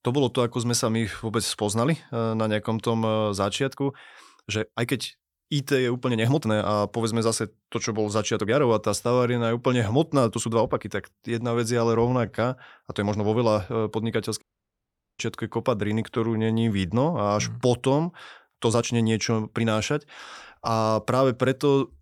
to bolo to, ako sme sa my vôbec spoznali na nejakom tom začiatku, že aj keď IT je úplne nehmotné a povedzme zase to, čo bol začiatok jarov a tá stavarina je úplne hmotná, to sú dva opaky, tak jedna vec je ale rovnaká a to je možno vo veľa podnikateľských začiatku je kopa driny, ktorú není vidno a až mm. potom to začne niečo prinášať. A práve preto,